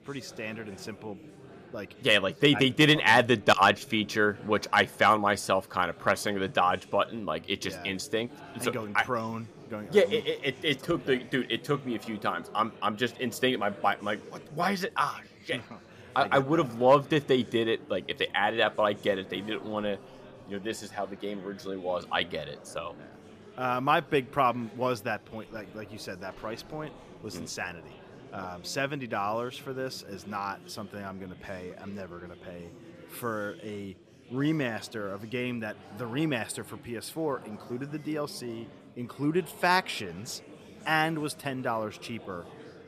pretty standard and simple. Like, yeah, like they, I, they didn't add the dodge feature, which I found myself kind of pressing the dodge button, like it just yeah. instinct so and going prone, I, going yeah. Like, it, it, it, it took like the dude, it took me a few times. I'm I'm just instinct my like, what? Why is it? Ah, oh, shit. I, I, I would have loved if they did it, like if they added that. But I get it. They didn't want to, you know. This is how the game originally was. I get it. Yeah, so yeah. Uh, my big problem was that point, like like you said, that price point was mm-hmm. insanity. Um, $70 for this is not something I'm going to pay. I'm never going to pay for a remaster of a game that the remaster for PS4 included the DLC, included factions, and was $10 cheaper